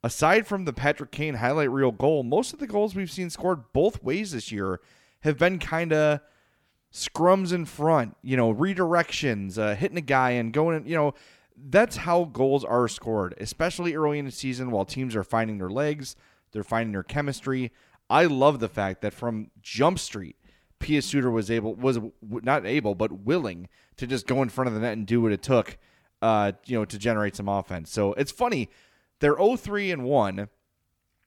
Aside from the Patrick Kane highlight reel goal, most of the goals we've seen scored both ways this year have been kind of scrums in front, you know, redirections, uh, hitting a guy and going, you know, that's how goals are scored, especially early in the season while teams are finding their legs they're finding their chemistry. I love the fact that from jump street, Pia Suter was able was not able but willing to just go in front of the net and do what it took uh you know to generate some offense. So it's funny. They're 0-3 and 1